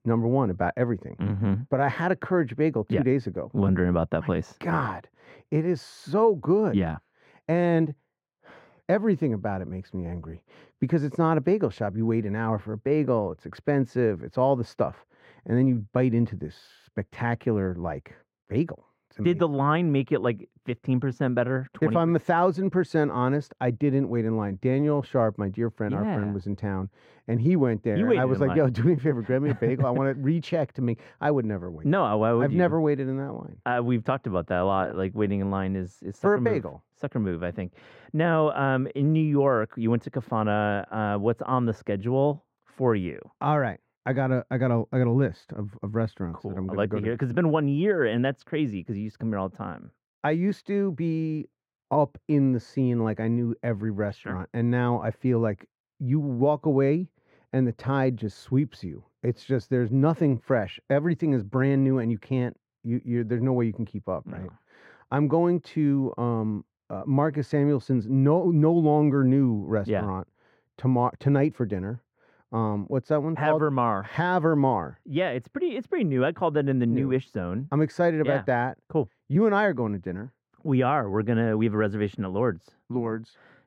number one about everything. Mm-hmm. But I had a Courage Bagel two yeah. days ago. Wondering about that My place. God, it is so good. Yeah. And everything about it makes me angry because it's not a bagel shop. You wait an hour for a bagel, it's expensive, it's all the stuff. And then you bite into this spectacular, like, bagel. Did me. the line make it like 15% better? 20%. If I'm a thousand percent honest, I didn't wait in line. Daniel Sharp, my dear friend, yeah. our friend was in town and he went there. He I was like, line. yo, do me a favor, grab me a bagel. I want to recheck to me. Make... I would never wait. No, would I've you? never waited in that line. Uh, we've talked about that a lot. Like waiting in line is, is for a, a bagel move. sucker move. I think now, um, in New York, you went to Kafana, uh, what's on the schedule for you. All right. I got, a, I, got a, I got a list of, of restaurants cool. that I'm going to like go to. I like to hear it because it's been one year and that's crazy because you used to come here all the time. I used to be up in the scene like I knew every restaurant. Sure. And now I feel like you walk away and the tide just sweeps you. It's just there's nothing fresh. Everything is brand new and you can't, you, you're, there's no way you can keep up, no. right? I'm going to um, uh, Marcus Samuelson's no, no longer new restaurant yeah. tomorrow, tonight for dinner. Um, what's that one? Havermar. Called? Havermar. Yeah, it's pretty. It's pretty new. I call that in the new. newish zone. I'm excited about yeah. that. Cool. You and I are going to dinner. We are. We're gonna. We have a reservation at Lords. Lords.